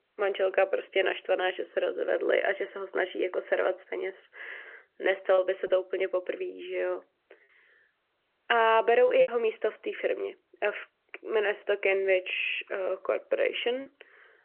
manželka prostě je naštvaná, že se rozvedli a že se ho snaží jako servat s peněz. Nestal by se to úplně poprvé, že jo. A berou i jeho místo v té firmě. V to Kenwich uh, Corporation.